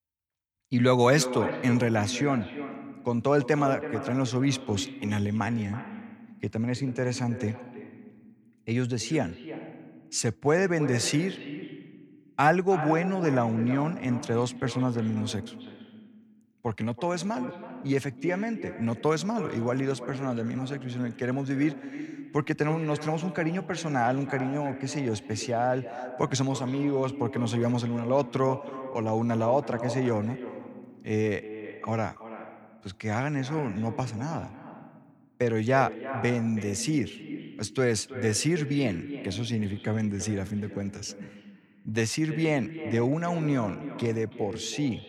Y luego esto, en relación con todo el tema que traen los obispos en Alemania, que también es interesante, ellos decían, se puede bendecir algo bueno de la unión entre dos personas del mismo sexo. Porque no todo es malo. Y efectivamente, no todo es malo. Igual y dos personas del mismo sexo y queremos vivir porque tenemos, nos tenemos un cariño personal, un cariño, qué sé yo, especial, porque somos amigos, porque nos ayudamos el uno al otro o la una a la otra, qué sé yo, ¿no? Eh, ahora, pues que hagan eso no pasa nada. Pero ya bendecir, esto es decir bien, que eso significa bendecir a fin de cuentas, decir bien de una unión que de por sí